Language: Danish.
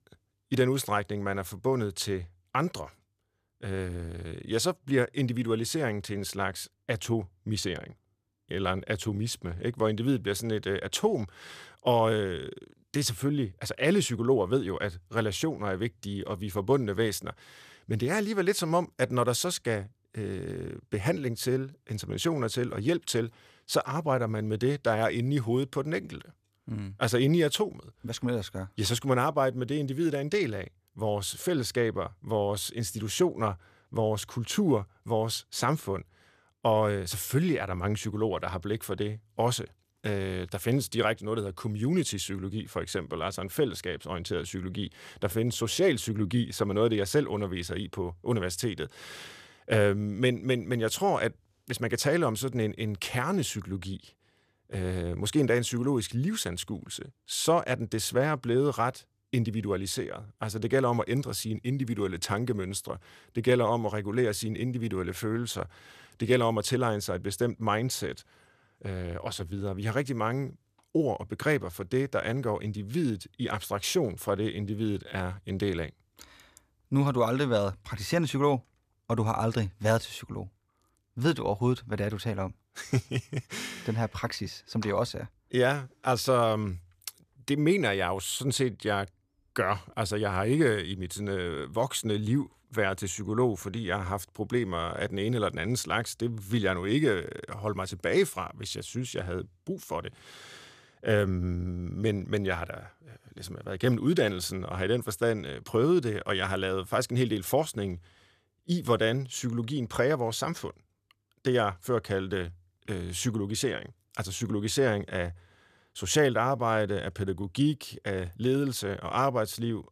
i den udstrækning, man er forbundet til andre, øh, ja, så bliver individualiseringen til en slags atomisering. Eller en atomisme, ikke? Hvor individet bliver sådan et øh, atom, og øh, det er selvfølgelig, altså alle psykologer ved jo, at relationer er vigtige, og vi er forbundne væsener. Men det er alligevel lidt som om, at når der så skal øh, behandling til, interventioner til og hjælp til, så arbejder man med det, der er inde i hovedet på den enkelte. Mm. Altså inde i atomet. Hvad skal man ellers gøre? Ja, så skulle man arbejde med det individ, der er en del af vores fællesskaber, vores institutioner, vores kultur, vores samfund. Og øh, selvfølgelig er der mange psykologer, der har blik for det også der findes direkte noget, der hedder community-psykologi, for eksempel, altså en fællesskabsorienteret psykologi. Der findes social-psykologi, som er noget af det, jeg selv underviser i på universitetet. Men, men, men jeg tror, at hvis man kan tale om sådan en, en kernepsykologi, måske endda en psykologisk livsanskuelse, så er den desværre blevet ret individualiseret. Altså, det gælder om at ændre sine individuelle tankemønstre. Det gælder om at regulere sine individuelle følelser. Det gælder om at tilegne sig et bestemt mindset og så videre. Vi har rigtig mange ord og begreber for det, der angår individet i abstraktion fra det, individet er en del af. Nu har du aldrig været praktiserende psykolog, og du har aldrig været til psykolog. Ved du overhovedet, hvad det er, du taler om? Den her praksis, som det jo også er. Ja, altså. Det mener jeg jo sådan set, jeg. Gør. Altså, jeg har ikke i mit øh, voksne liv været til psykolog, fordi jeg har haft problemer af den ene eller den anden slags. Det vil jeg nu ikke holde mig tilbage fra, hvis jeg synes, jeg havde brug for det. Øhm, men, men jeg har da øh, ligesom jeg har været igennem uddannelsen, og har i den forstand øh, prøvet det, og jeg har lavet faktisk en hel del forskning i, hvordan psykologien præger vores samfund. Det jeg før kaldte øh, psykologisering. Altså, psykologisering af... Socialt arbejde, af pædagogik, af ledelse og arbejdsliv